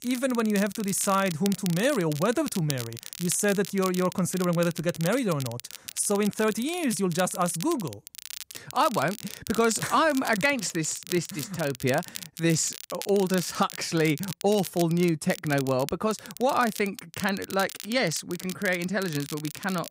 even when you have to decide whom to marry or whether to marry, you say that you're, you're considering whether to get married or not, so in thirty years you 'll just ask Google I won't because i'm against this this dystopia this Aldous Huxley, awful new techno world. Because what I think can, like, yes, we can create intelligence, but we cannot